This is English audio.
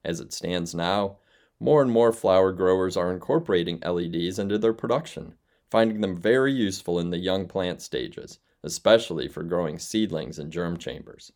As it stands now, more and more flower growers are incorporating LEDs into their production. Finding them very useful in the young plant stages, especially for growing seedlings and germ chambers.